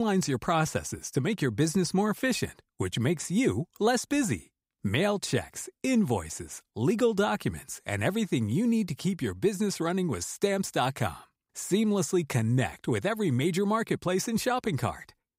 your processes to make your business more efficient, which makes you less busy. Mail checks, invoices, legal documents, and everything you need to keep your business running with Stamps.com seamlessly connect with every major marketplace and shopping cart.